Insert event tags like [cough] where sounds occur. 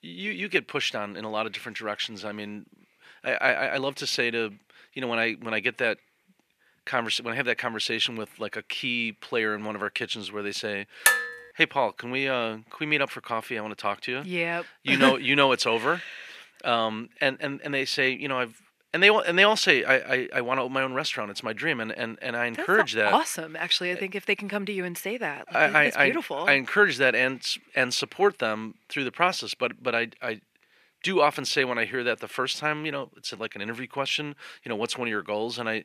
you you get pushed on in a lot of different directions i mean i i, I love to say to you know when i when i get that conversation when i have that conversation with like a key player in one of our kitchens where they say hey paul can we uh can we meet up for coffee i want to talk to you yeah [laughs] you know you know it's over um and and and they say you know i've and they all, and they all say I, I, I want to own my own restaurant. It's my dream, and, and, and I encourage That's awesome, that. Awesome, actually. I think if they can come to you and say that, like, I, it's I, beautiful. I, I encourage that and and support them through the process. But but I, I do often say when I hear that the first time, you know, it's like an interview question. You know, what's one of your goals? And I,